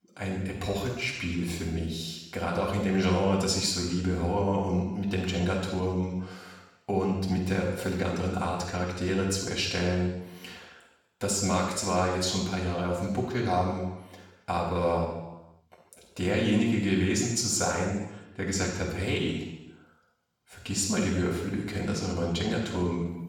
ein Epochenspiel für mich. Gerade auch in dem Genre, dass ich so liebe Horror und mit dem Jenga-Turm und mit der völlig anderen Art Charaktere zu erstellen. Das mag zwar jetzt schon ein paar Jahre auf dem Buckel haben, aber derjenige gewesen zu sein, der gesagt hat, hey, vergiss mal die Würfel, wir können das auch über einen Jenga-Turm